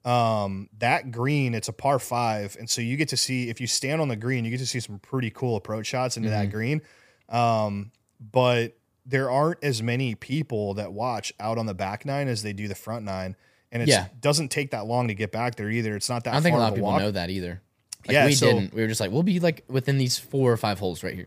um, that green it's a par five and so you get to see if you stand on the green you get to see some pretty cool approach shots into mm-hmm. that green um, but there aren't as many people that watch out on the back nine as they do the front nine and it yeah. doesn't take that long to get back there either it's not that i think far a lot of people walk. know that either like yeah, we so, didn't. We were just like we'll be like within these four or five holes right